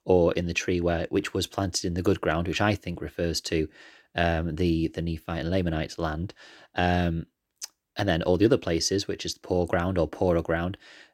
or in the tree where, which was planted in the good ground, which I think refers to, um, the, the Nephite and Lamanite land, um, and then all the other places, which is the poor ground or poorer ground,